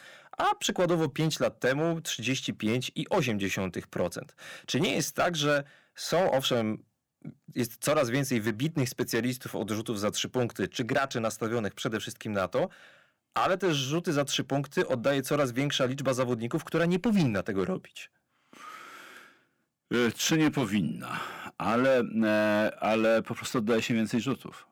a przykładowo 5 lat temu 35,8%. Czy nie jest tak, że są owszem, jest coraz więcej wybitnych specjalistów od rzutów za 3 punkty, czy graczy nastawionych przede wszystkim na to, ale też rzuty za 3 punkty oddaje coraz większa liczba zawodników, która nie powinna tego robić. Czy nie powinna, ale, ale po prostu oddaje się więcej rzutów